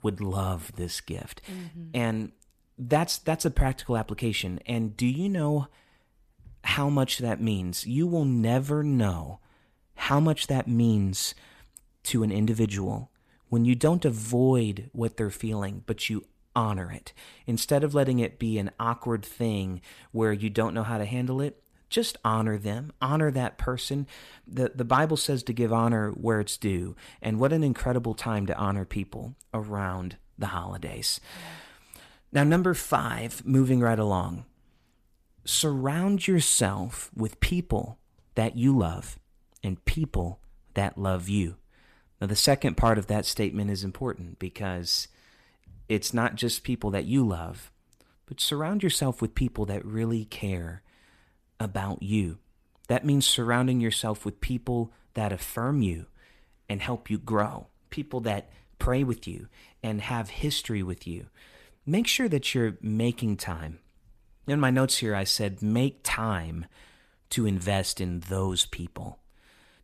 would love this gift mm-hmm. and that's that's a practical application and do you know how much that means you will never know how much that means to an individual when you don't avoid what they're feeling but you honor it. Instead of letting it be an awkward thing where you don't know how to handle it, just honor them. Honor that person. The the Bible says to give honor where it's due, and what an incredible time to honor people around the holidays. Now number 5, moving right along. Surround yourself with people that you love and people that love you. Now the second part of that statement is important because it's not just people that you love, but surround yourself with people that really care about you. That means surrounding yourself with people that affirm you and help you grow, people that pray with you and have history with you. Make sure that you're making time. In my notes here, I said, make time to invest in those people.